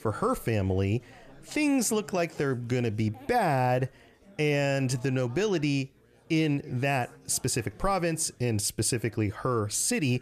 for her family. Things look like they're going to be bad and the nobility in that specific province and specifically her city